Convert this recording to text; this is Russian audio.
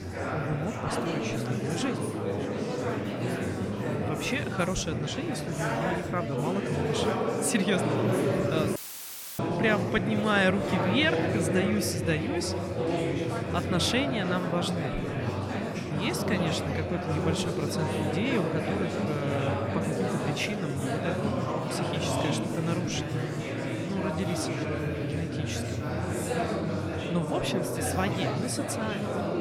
он бы мог построить счастливую жизнь. Вообще хорошие отношения с людьми, но они, правда, мало кому мешают. Серьезно. Тут, вот прям поднимая руки вверх, сдаюсь и сдаюсь, отношения нам важны. Есть, конечно, какой-то небольшой процент людей, у которых по каким-то причинам вот эта вот психическая штука нарушена. Ну, родились они так, вот генетически у них так. Но в общности своей мы социальны.